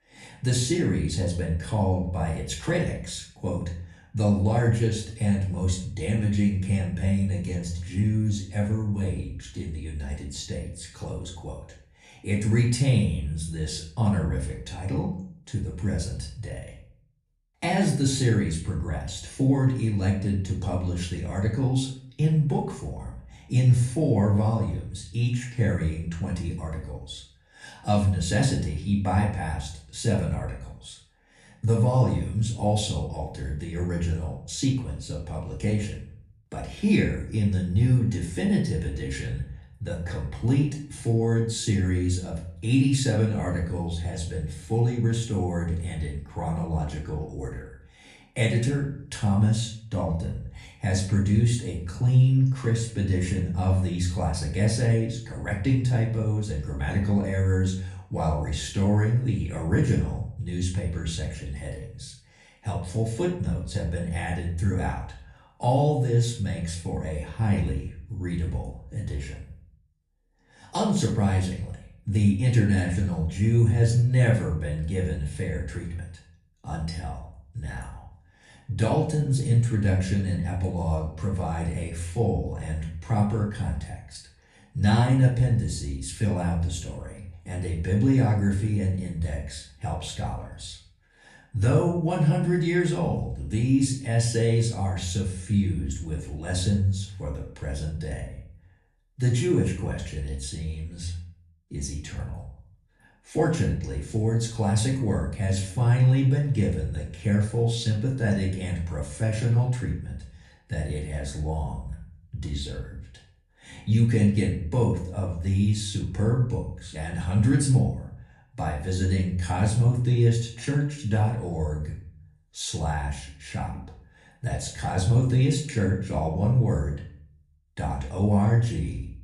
The series has been called by its critics, quote, "the largest and most damaging campaign against Jews ever waged in the United States," close quote. It retains this honorific title to the present day. As the series progressed, Ford elected to publish the articles in book form in 4 volumes, each carrying 20 articles. Of necessity, he bypassed seven articles. The volumes also altered the original sequence of publication. But here, in the new definitive edition, the complete Ford series of eighty seven articles has been fully restored and in chronological order. Editor Thomas. Dalton has produced a clean, crisp edition of these classic essays, correcting typos and grammatical errors while restoring the original newspaper section headings. Helpful footnotes have been added throughout. All this makes for a highly readable edition. Unsurprisingly, the international Jew has never been given fair treatment. Until now. Dalton's introduction and epilogue provide a full and proper context. Nine appendices fill out the story, and a bibliography and index help scholars. Though 100 years old, these essays are suffused with lessons for the present day. The Jewish question, it seems, is eternal. Fortunately, Ford's classic work has finally been given the careful, sympathetic, and professional treatment that it has long deserved. You can get both of these superb books and hundreds more by visiting cosmotheistchurch.org slash shop. That's cosmotheistchurch, all one word, dot org